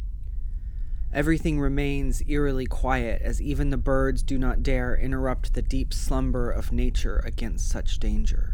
Everything remains eerily quiet as even the birds do not dare interrupt the deep slumber of nature against such danger.